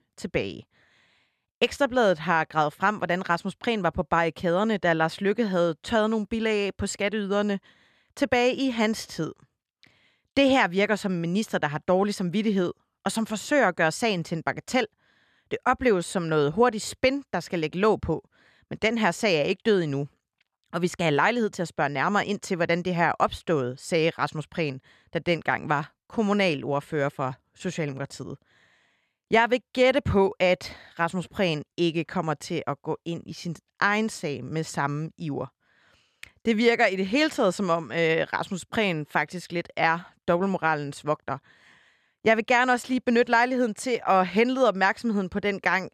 tilbage. Ekstrabladet har gravet frem, hvordan Rasmus Prehn var på bar i kæderne, da Lars Lykke havde tørret nogle af på skatteyderne tilbage i hans tid. Det her virker som en minister, der har dårlig samvittighed, og som forsøger at gøre sagen til en bagatell, det opleves som noget hurtigt spænd, der skal lægge låg på, men den her sag er ikke død endnu. Og vi skal have lejlighed til at spørge nærmere ind til, hvordan det her opstod, sagde Rasmus Prehn, der dengang var kommunal kommunalordfører for Socialdemokratiet. Jeg vil gætte på, at Rasmus Prehn ikke kommer til at gå ind i sin egen sag med samme iver. Det virker i det hele taget, som om Rasmus Prehn faktisk lidt er dobbeltmoralens vogter. Jeg vil gerne også lige benytte lejligheden til at henlede opmærksomheden på den gang